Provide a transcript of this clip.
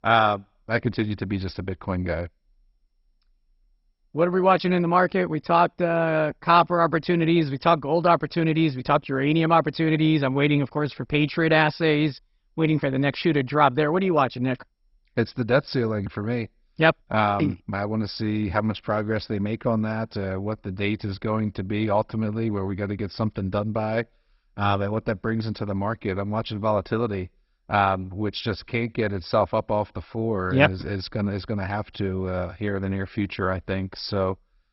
i continue to be just a bitcoin guy what are we watching in the market we talked uh, copper opportunities we talked gold opportunities we talked uranium opportunities i'm waiting of course for patriot assays Waiting for the next shoe to drop. There, what are you watching, Nick? It's the debt ceiling for me. Yep. Um, I want to see how much progress they make on that. Uh, what the date is going to be ultimately, where we got to get something done by, uh, and what that brings into the market. I'm watching volatility, um, which just can't get itself up off the floor. Yep. It's Is gonna is gonna have to uh, here in the near future, I think. So,